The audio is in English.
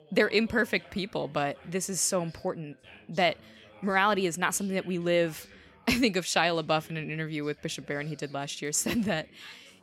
They're imperfect people, but this is so important that morality is not something that we live. I think of Shia LaBeouf in an interview with Bishop Barron he did last year said that